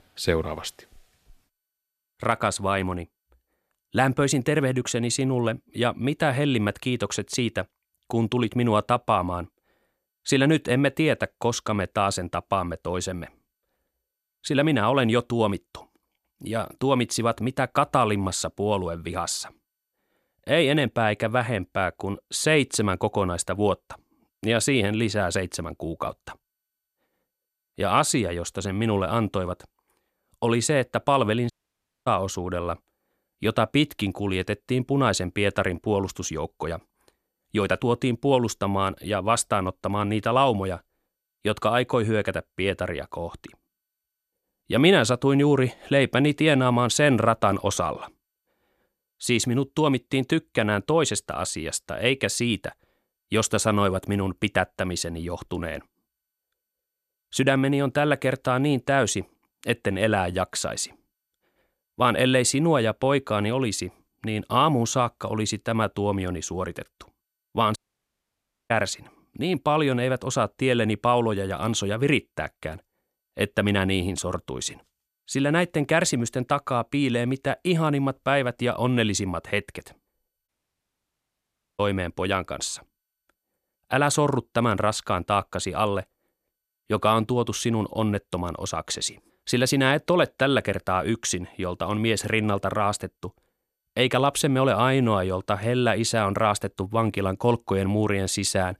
seuraavasti. Rakas vaimoni, lämpöisin tervehdykseni sinulle ja mitä hellimmät kiitokset siitä, kun tulit minua tapaamaan, sillä nyt emme tietä, koska me taasen tapaamme toisemme. Sillä minä olen jo tuomittu. Ja tuomitsivat mitä katalimmassa puolueen vihassa. Ei enempää eikä vähempää kuin seitsemän kokonaista vuotta. Ja siihen lisää seitsemän kuukautta. Ja asia, josta sen minulle antoivat, oli se, että palvelin rataosuudella, jota pitkin kuljetettiin Punaisen Pietarin puolustusjoukkoja, joita tuotiin puolustamaan ja vastaanottamaan niitä laumoja, jotka aikoi hyökätä Pietaria kohti. Ja minä satuin juuri leipäni tienaamaan sen ratan osalla. Siis minut tuomittiin tykkänään toisesta asiasta, eikä siitä, josta sanoivat minun pitättämiseni johtuneen. Sydämeni on tällä kertaa niin täysi, etten elää jaksaisi. Vaan ellei sinua ja poikaani olisi, niin aamun saakka olisi tämä tuomioni suoritettu. Vaan kärsin. Niin paljon eivät osaa tielleni pauloja ja ansoja virittääkään että minä niihin sortuisin. Sillä näiden kärsimysten takaa piilee mitä ihanimmat päivät ja onnellisimmat hetket. toimeen pojan kanssa. Älä sorru tämän raskaan taakkasi alle, joka on tuotu sinun onnettoman osaksesi. Sillä sinä et ole tällä kertaa yksin, jolta on mies rinnalta raastettu, eikä lapsemme ole ainoa, jolta hellä isä on raastettu vankilan kolkkojen muurien sisään